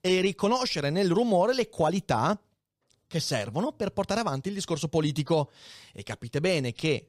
e riconoscere nel rumore le qualità che servono per portare avanti il discorso politico e capite bene che